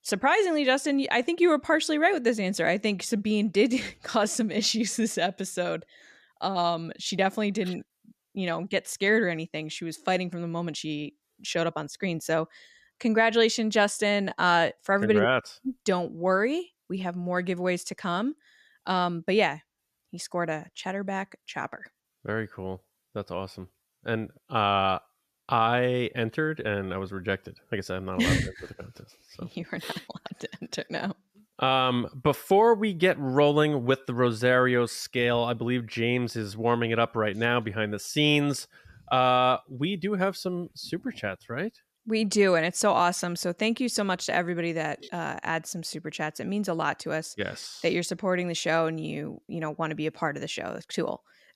Surprisingly, Justin, I think you were partially right with this answer. I think Sabine did cause some issues this episode. Um, she definitely didn't, you know, get scared or anything. She was fighting from the moment she showed up on screen. So congratulations, Justin. Uh, for everybody, Congrats. don't worry. We have more giveaways to come. Um, but yeah, he scored a chatterback chopper. Very cool. That's awesome. And uh I entered and I was rejected. Like I said, I'm not allowed to enter the contest. So. you are not allowed to enter now. Um, before we get rolling with the Rosario scale, I believe James is warming it up right now behind the scenes. Uh, we do have some super chats, right? We do, and it's so awesome. So thank you so much to everybody that uh, adds some super chats. It means a lot to us. Yes, that you're supporting the show and you, you know, want to be a part of the show. cool,